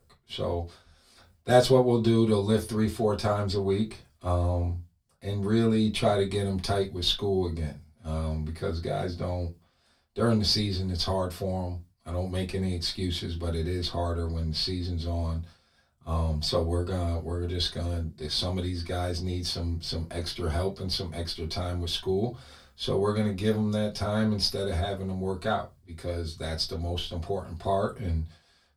so that's what we'll do to lift three four times a week um, and really try to get them tight with school again um, because guys don't during the season it's hard for them i don't make any excuses but it is harder when the season's on um, so we're gonna we're just gonna some of these guys need some some extra help and some extra time with school so we're gonna give them that time instead of having them work out because that's the most important part and